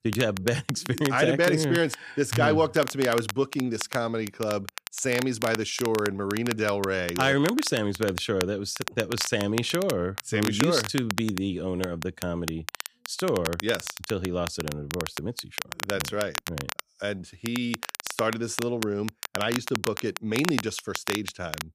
did you have a bad experience i had acting, a bad experience or? this guy walked up to me i was booking this comedy club Sammy's by the shore and Marina Del Rey. Like, I remember Sammy's by the shore. That was that was Sammy Shore. Sammy who Shore used to be the owner of the comedy store. Yes, until he lost it in a divorce to Mitzi Shore. That's right. right. Right, and he started this little room, and I used to book it mainly just for stage time.